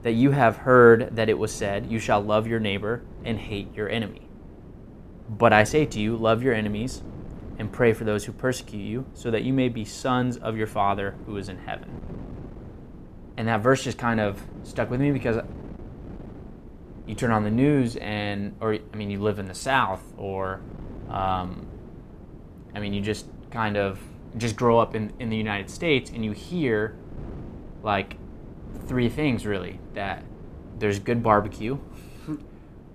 that you have heard that it was said, you shall love your neighbor and hate your enemy, but I say to you, love your enemies, and pray for those who persecute you, so that you may be sons of your Father who is in heaven and that verse just kind of stuck with me because you turn on the news and or i mean you live in the south or um, i mean you just kind of just grow up in, in the united states and you hear like three things really that there's good barbecue